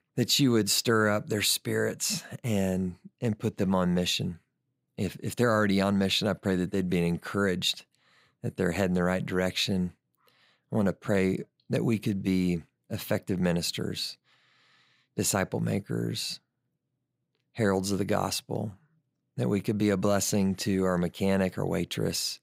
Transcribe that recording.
that you would stir up their spirits and and put them on mission. If, if they're already on mission, I pray that they'd be encouraged, that they're heading the right direction. I want to pray that we could be effective ministers, disciple makers, heralds of the gospel, that we could be a blessing to our mechanic, our waitress,